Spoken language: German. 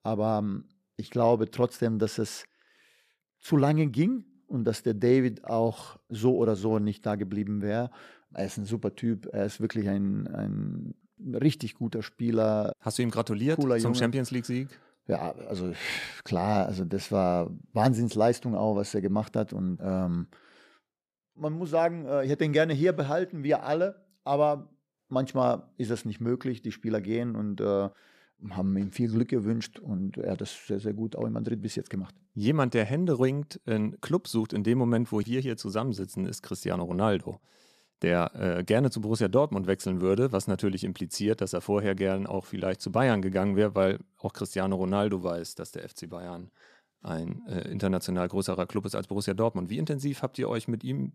aber ich glaube trotzdem, dass es zu lange ging und dass der David auch so oder so nicht da geblieben wäre. Er ist ein super Typ. Er ist wirklich ein ein richtig guter Spieler. Hast du ihm gratuliert zum Junge. Champions-League-Sieg? Ja, also klar. Also das war Wahnsinnsleistung auch, was er gemacht hat. Und ähm, man muss sagen, ich hätte ihn gerne hier behalten, wir alle. Aber manchmal ist das nicht möglich. Die Spieler gehen und äh, haben ihm viel Glück gewünscht. Und er hat das sehr sehr gut auch in Madrid bis jetzt gemacht. Jemand, der Hände ringt, einen Club sucht, in dem Moment, wo wir hier zusammensitzen, ist Cristiano Ronaldo der äh, gerne zu Borussia Dortmund wechseln würde, was natürlich impliziert, dass er vorher gerne auch vielleicht zu Bayern gegangen wäre, weil auch Cristiano Ronaldo weiß, dass der FC Bayern ein äh, international größerer Club ist als Borussia Dortmund. Wie intensiv habt ihr euch mit ihm